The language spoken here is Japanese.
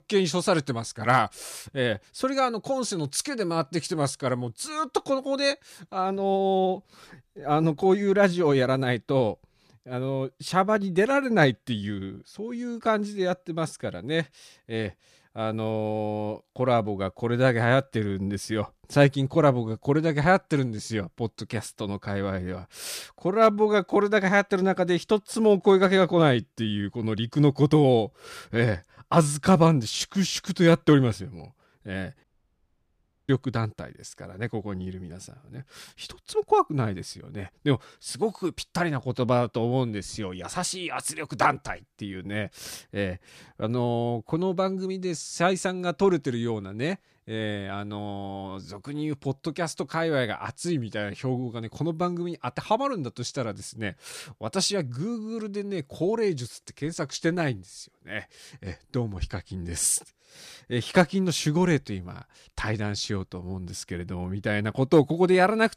刑に処されてますから、えー、それがあの今世のつけで回ってきてますからもうずっとここで、あのー、あのこういうラジオをやらないと、あのー、シャバに出られないっていうそういう感じでやってますからね。えーあのー、コラボがこれだけ流行ってるんですよ最近コラボがこれだけ流行ってるんですよ、ポッドキャストの界隈では。コラボがこれだけ流行ってる中で、一つもお声がけが来ないっていう、この陸のことを、ええ、あずか番で粛々とやっておりますよ、もう。ええ力団体ですからね、ここにいる皆さんはね。一つも怖くないですよね。でも、すごくぴったりな言葉だと思うんですよ。優しい圧力団体っていうね。え、あの、この番組で採算が取れてるようなね。えー、あのー、俗に言うポッドキャスト界隈が熱いみたいな標語がねこの番組に当てはまるんだとしたらですね私はグーグルでね高齢術って検索してないんですよねえどうもヒカキンですえヒカキンの守護霊と今対談しようと思うんですけれどもみたいなことをここでやらな